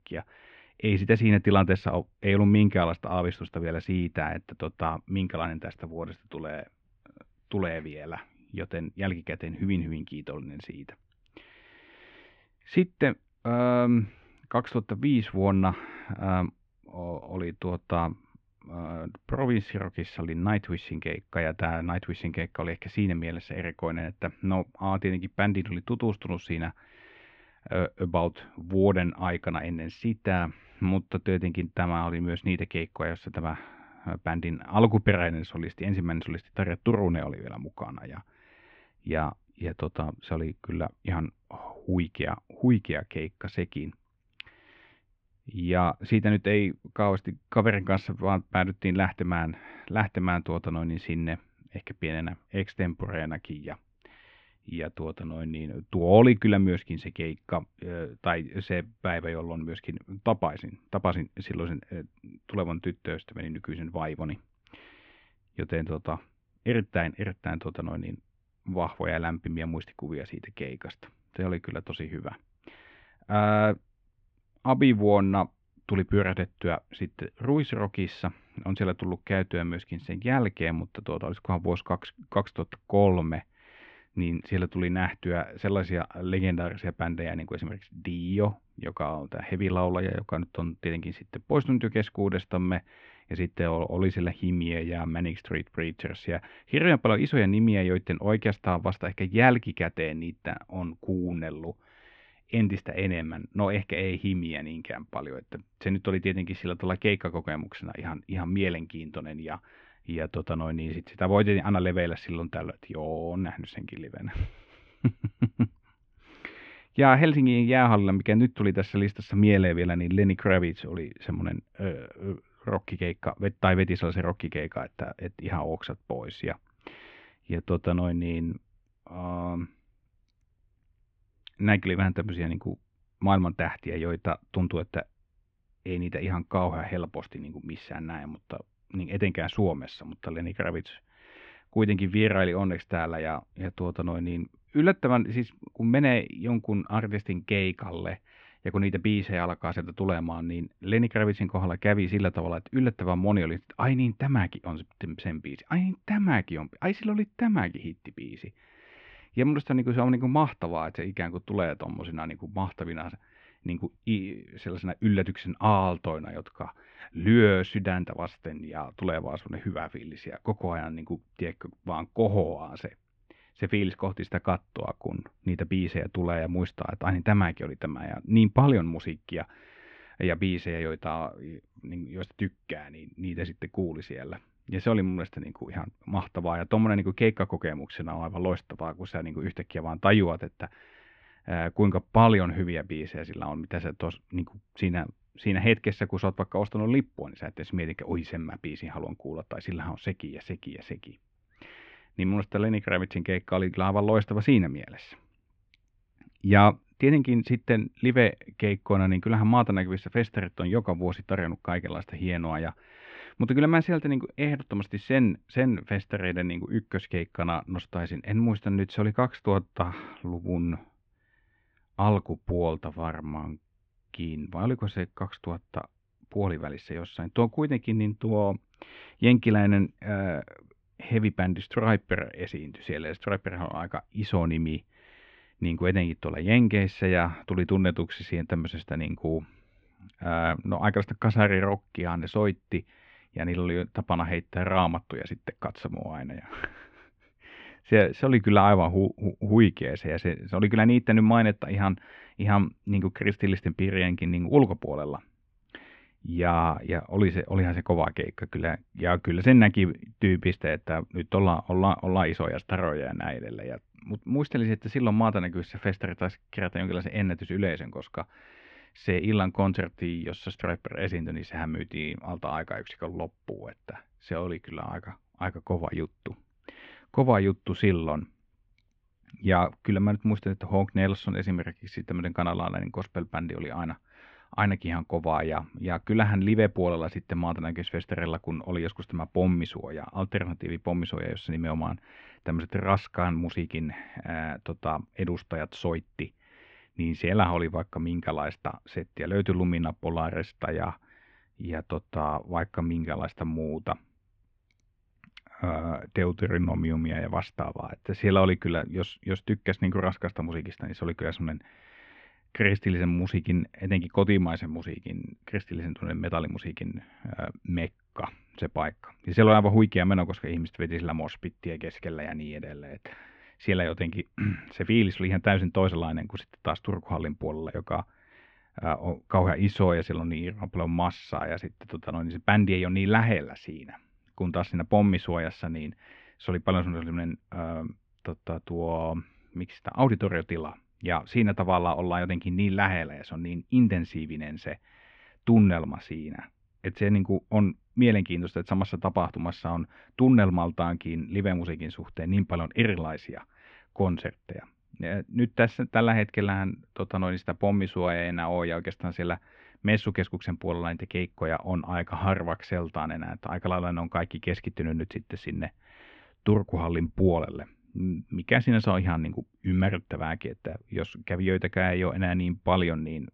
musiikkia. Ei sitä siinä tilanteessa ole, ei ollut minkäänlaista aavistusta vielä siitä, että tuota, minkälainen tästä vuodesta tulee, tulee vielä joten jälkikäteen hyvin, hyvin kiitollinen siitä. Sitten äm, 2005 vuonna äm, oli tuota, Provinci Rockissa Nightwishin keikka, ja tämä Nightwishin keikka oli ehkä siinä mielessä erikoinen, että no, a, tietenkin bändi oli tutustunut siinä ä, about vuoden aikana ennen sitä, mutta tietenkin tämä oli myös niitä keikkoja, joissa tämä bändin alkuperäinen solisti, ensimmäinen solisti Tarja Turunen oli vielä mukana, ja ja, ja tota, se oli kyllä ihan huikea, huikea keikka sekin. Ja siitä nyt ei kauheasti kaverin kanssa, vaan päädyttiin lähtemään, lähtemään tuota noin niin sinne ehkä pienenä extemporeenakin. Ja, ja, tuota noin niin, tuo oli kyllä myöskin se keikka, tai se päivä, jolloin myöskin tapaisin, tapasin silloisen tulevan tyttöystäväni nykyisen vaivoni. Joten tuota, erittäin, erittäin tuota noin niin Vahvoja ja lämpimiä muistikuvia siitä keikasta. Se oli kyllä tosi hyvä. Abi vuonna tuli pyörätettyä sitten Ruisrokissa. On siellä tullut käytyä myöskin sen jälkeen, mutta tuota, olisikohan vuosi 2, 2003, niin siellä tuli nähtyä sellaisia legendaarisia bändejä, niin kuin esimerkiksi Dio joka on tämä heavy laulaja, joka nyt on tietenkin sitten poistunut jo keskuudestamme. Ja sitten oli siellä Himiä ja Manic Street Preachers ja hirveän paljon isoja nimiä, joiden oikeastaan vasta ehkä jälkikäteen niitä on kuunnellut entistä enemmän. No ehkä ei Himiä niinkään paljon, että se nyt oli tietenkin sillä tavalla keikkakokemuksena ihan, ihan mielenkiintoinen ja, ja tota noin, niin sit sitä voitiin aina leveillä silloin tällöin, että joo, olen nähnyt senkin livenä. Ja Helsingin jäähallilla, mikä nyt tuli tässä listassa mieleen vielä, niin Lenny Kravitz oli semmoinen öö, rokkikeikka, tai veti sellaisen rokkikeika, että, et ihan oksat pois. Ja, ja tuota noin, niin, äh, näin vähän tämmöisiä niin maailman tähtiä, joita tuntuu, että ei niitä ihan kauhean helposti niin kuin missään näe, mutta niin etenkään Suomessa, mutta Lenny Kravits kuitenkin vieraili onneksi täällä ja, ja tuota noin, niin Yllättävän, siis kun menee jonkun artistin keikalle ja kun niitä biisejä alkaa sieltä tulemaan, niin Lenny Kravitsin kohdalla kävi sillä tavalla, että yllättävän moni oli, että ai niin tämäkin on sen biisi, ai niin, tämäkin on, ai sillä oli tämäkin hittibiisi. Ja minusta niin kuin se on niin kuin mahtavaa, että se ikään kuin tulee tuommoisina niin mahtavina niin kuin sellaisena yllätyksen aaltoina, jotka lyö sydäntä vasten ja tulee vaan semmoinen hyvä fiilis ja koko ajan niin kuin, tiedätkö, vaan kohoaa se se fiilis kohti sitä kattoa, kun niitä biisejä tulee ja muistaa, että aina tämäkin oli tämä. Ja niin paljon musiikkia ja biisejä, joita, joista tykkää, niin niitä sitten kuuli siellä. Ja se oli mun ihan mahtavaa. Ja tuommoinen niin keikkakokemuksena on aivan loistavaa, kun sä yhtäkkiä vaan tajuat, että kuinka paljon hyviä biisejä sillä on, mitä sä tos, siinä, hetkessä, kun sä oot vaikka ostanut lippua, niin sä et edes oi sen mä biisin haluan kuulla, tai sillä on sekin ja sekin ja sekin. Niin mun mielestä Lenny Kravitsin keikka oli aivan loistava siinä mielessä. Ja tietenkin sitten live-keikkoina, niin kyllähän maata näkyvissä festerit on joka vuosi tarjonnut kaikenlaista hienoa. Ja, mutta kyllä mä sieltä niin ehdottomasti sen, sen festereiden niin ykköskeikkana nostaisin. En muista nyt, se oli 2000-luvun alkupuolta varmaankin. Vai oliko se 2000 puolivälissä jossain? Tuo on kuitenkin, niin tuo jenkiläinen. Ää, Heavy band Striper esiintyi siellä Striper on aika iso nimi niin kuin etenkin tuolla Jenkeissä ja tuli tunnetuksi siihen tämmöisestä niin kuin, ää, no aikalaista kasarirokkiaan ne soitti ja niillä oli tapana heittää raamattuja sitten aina ja se, se oli kyllä aivan hu- hu- huikea se ja se, se oli kyllä niittänyt mainetta ihan, ihan niin kuin kristillisten piirienkin niin kuin ulkopuolella. Ja, ja oli se, olihan se kova keikka kyllä. Ja kyllä sen näki tyypistä, että nyt ollaan, olla, olla isoja staroja ja näin mutta muistelisin, että silloin maata näkyy se festari taisi kerätä jonkinlaisen ennätysyleisön, koska se illan konsertti, jossa Striper esiintyi, niin sehän myytiin alta aika yksikön loppuun. Että se oli kyllä aika, aika, kova juttu. Kova juttu silloin. Ja kyllä mä nyt muistan, että Hawk Nelson esimerkiksi tämmöinen kanalainen gospelbändi oli aina, ainakin ihan kovaa. Ja, ja kyllähän live-puolella sitten maatanäkeysfestereillä, kun oli joskus tämä pommisuoja, alternatiivi pommisuoja, jossa nimenomaan tämmöiset raskaan musiikin ää, tota, edustajat soitti, niin siellä oli vaikka minkälaista settiä. Löytyi Luminapolarista ja, ja tota, vaikka minkälaista muuta öö, deuterinomiumia ja vastaavaa. Että siellä oli kyllä, jos, jos tykkäsi niin raskasta musiikista, niin se oli kyllä semmoinen kristillisen musiikin, etenkin kotimaisen musiikin, kristillisen tunnin metallimusiikin mekka se paikka. Ja siellä on aivan huikea meno, koska ihmiset veti sillä mospittia keskellä ja niin edelleen. Et siellä jotenkin se fiilis oli ihan täysin toisenlainen kuin sitten taas turkuhallin puolella, joka on kauhean iso ja siellä on niin on paljon massaa ja sitten tota, niin se bändi ei ole niin lähellä siinä. Kun taas siinä pommisuojassa, niin se oli paljon sellainen äh, tota, auditoriotila, ja siinä tavalla ollaan jotenkin niin lähellä ja se on niin intensiivinen se tunnelma siinä. Että Se niin on mielenkiintoista, että samassa tapahtumassa on tunnelmaltaankin live suhteen niin paljon erilaisia konsertteja. Ja nyt tässä tällä hetkellä tota sitä pommisuoja ei enää ole ja oikeastaan siellä messukeskuksen puolella näitä keikkoja on aika harvakseltaan enää. Että aika lailla ne on kaikki keskittynyt nyt sitten sinne Turkuhallin puolelle mikä sinä se on ihan niin kuin ymmärrettävääkin, että jos kävijöitäkään ei ole enää niin paljon, niin,